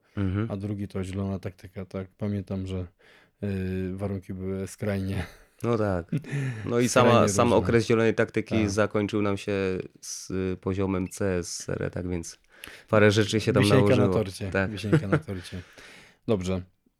A drugi to zielona taktyka, tak pamiętam, że yy, warunki były skrajnie. No tak. No i sama, sam okres zielonej taktyki A. zakończył nam się z poziomem CSR, tak więc parę rzeczy się tam na torcie, tak. na torcie. Dobrze.